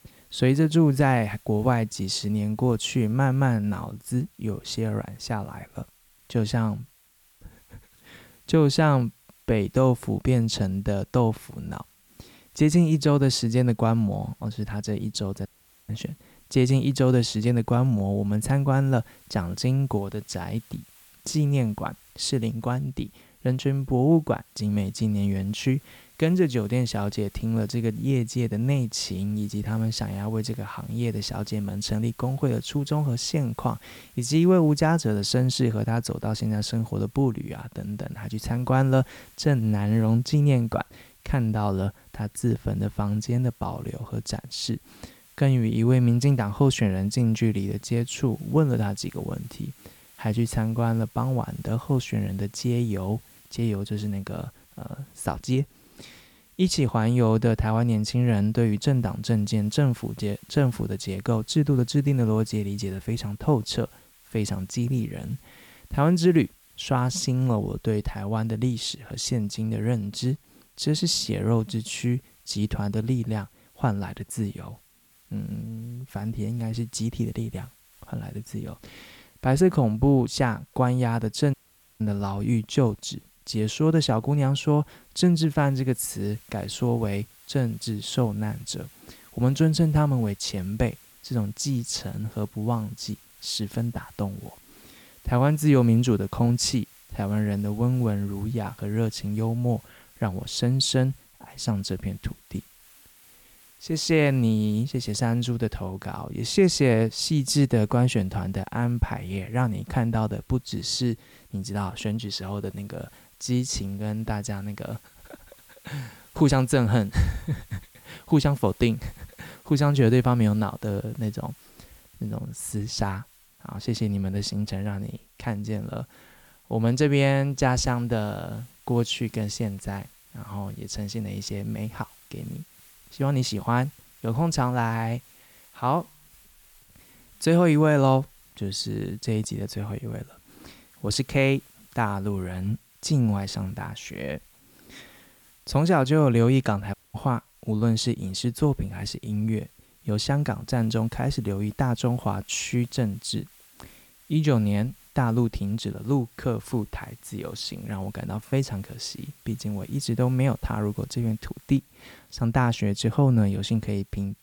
随着住在国外几十年过去，慢慢脑子有些软下来了，就像就像北豆腐变成的豆腐脑。接近一周的时间的观摩，哦，是他这一周在观宣，接近一周的时间的观摩，我们参观了蒋经国的宅邸。纪念馆、士林官邸、人群博物馆、精美纪念园区，跟着酒店小姐听了这个业界的内情，以及他们想要为这个行业的小姐们成立工会的初衷和现况，以及一位无家者的身世和他走到现在生活的步履啊等等。他去参观了郑南荣纪念馆，看到了他自焚的房间的保留和展示，更与一位民进党候选人近距离的接触，问了他几个问题。还去参观了傍晚的候选人的街游，街游就是那个呃扫街。一起环游的台湾年轻人，对于政党政见、政府结政府的结构、制度的制定的逻辑，理解得非常透彻，非常激励人。台湾之旅刷新了我对台湾的历史和现今的认知。这是血肉之躯、集团的力量换来的自由。嗯，繁体应该是集体的力量换来的自由。白色恐怖下关押的政犯的牢狱旧址，解说的小姑娘说：“政治犯这个词改说为政治受难者，我们尊称他们为前辈。这种继承和不忘记，十分打动我。台湾自由民主的空气，台湾人的温文儒雅和热情幽默，让我深深爱上这片土地。”谢谢你，谢谢山猪的投稿，也谢谢细致的观选团的安排，也让你看到的不只是你知道选举时候的那个激情跟大家那个呵呵互相憎恨、呵呵互相否定呵呵、互相觉得对方没有脑的那种那种厮杀。好，谢谢你们的行程，让你看见了我们这边家乡的过去跟现在，然后也呈现了一些美好给你。希望你喜欢，有空常来。好，最后一位喽，就是这一集的最后一位了。我是 K，大陆人，境外上大学，从小就有留意港台化，无论是影视作品还是音乐，由香港站中开始留意大中华区政治。一九年。大陆停止了陆客赴台自由行，让我感到非常可惜。毕竟我一直都没有踏入过这片土地。上大学之后呢，有幸可以凭